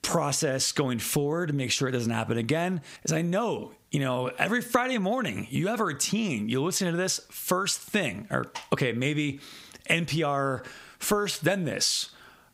process going forward to make sure it doesn't happen again as i know you know every friday morning you have a routine you listen to this first thing or okay maybe npr first then this